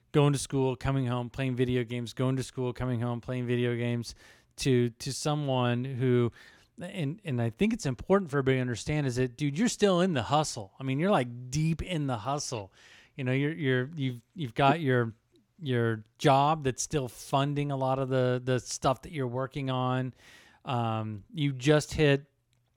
going to school coming home playing video games going to school coming home playing video games to to someone who and, and I think it's important for everybody to understand is that, dude, you're still in the hustle. I mean, you're like deep in the hustle. You know, you're, you're, you've, you've got your, your job that's still funding a lot of the, the stuff that you're working on. Um, you just hit,